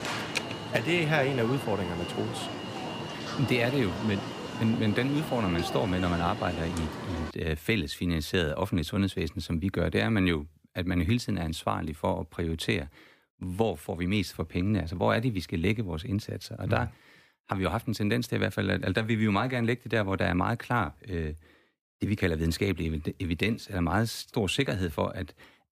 Er det her en af udfordringerne Troels? Det er det jo. Men, men, men den udfordring, man står med, når man arbejder i et, i et fællesfinansieret offentligt sundhedsvæsen, som vi gør, det er, man jo, at man jo hele tiden er ansvarlig for at prioritere, hvor får vi mest for pengene. Altså, hvor er det, vi skal lægge vores indsatser? Og der ja. har vi jo haft en tendens til i hvert fald, at altså, der vil vi jo meget gerne lægge det der, hvor der er meget klar øh, det, vi kalder videnskabelig evidens, eller meget stor sikkerhed for, at,